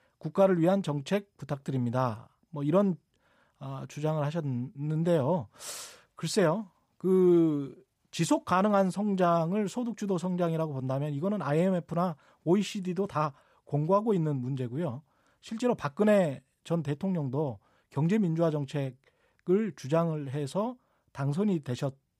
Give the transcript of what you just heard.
국가를 위한 정책 부탁드립니다. 뭐 이런 주장을 하셨는데요. 글쎄요, 그 지속 가능한 성장을 소득 주도 성장이라고 본다면 이거는 IMF나 OECD도 다 공고하고 있는 문제고요. 실제로 박근혜 전 대통령도 경제 민주화 정책을 주장을 해서 당선이